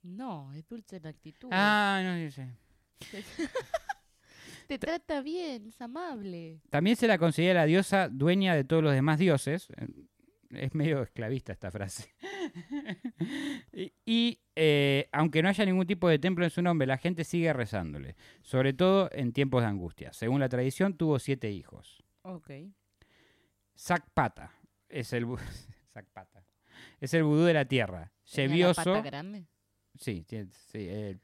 No, es dulce en actitud. Ah, no sé. Sí, sí. Te trata bien, es amable. También se la considera la diosa dueña de todos los demás dioses es medio esclavista esta frase y, y eh, aunque no haya ningún tipo de templo en su nombre la gente sigue rezándole sobre todo en tiempos de angustia según la tradición tuvo siete hijos ok sac es el sac pata es el budú de la tierra ¿Tenía llevioso, pata grande? sí sí el